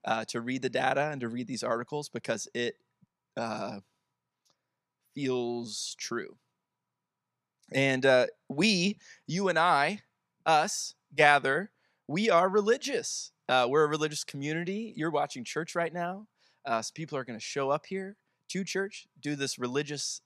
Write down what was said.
uh, to read the data and to read these articles because it uh, feels true. And uh, we, you and I, us, gather, we are religious. Uh, we're a religious community. You're watching church right now, uh, so people are going to show up here two church do this religious